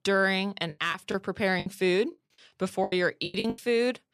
during, and after preparing food, before you're eating food,